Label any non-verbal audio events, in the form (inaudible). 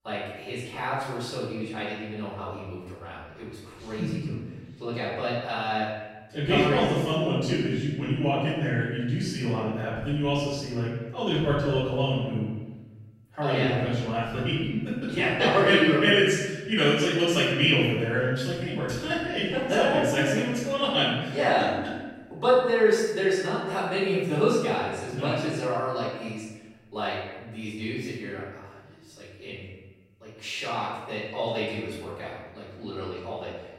like his calves were so huge I didn't even know how he moved around it was crazy to (laughs) to look at but uh and covering... baseball's the fun one too because you when you walk in there you do see a lot of that but then you also see like oh there's Bartolo Colon, who how are oh, you, yeah. a professional athlete? (laughs) yeah. How are and, you? And prof- it's you know it's like looks like me over there, and I'm just like, hey, Bart, hey, what's (laughs) up, big sexy? What's, what's going on? (laughs) yeah, but there's there's not that many of those guys as no. much as there are like these like these dudes that you're uh, just like in like shock that all they do is work out like literally all day,